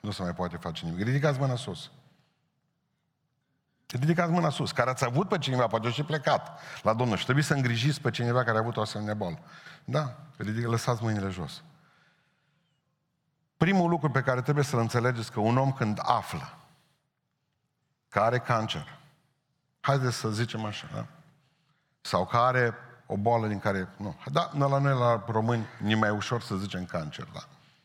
nu se mai poate face nimic. Ridicați mâna sus. Ridicați mâna sus. Care ați avut pe cineva, poate și plecat la Domnul. Și trebuie să îngrijiți pe cineva care a avut o asemenea boală. Da, Ridicați, lăsați mâinile jos. Primul lucru pe care trebuie să-l înțelegeți că un om când află că are cancer, haideți să zicem așa, da? sau care are o boală din care... Nu. Da, la noi, la români, nimeni mai ușor să zicem cancer, da.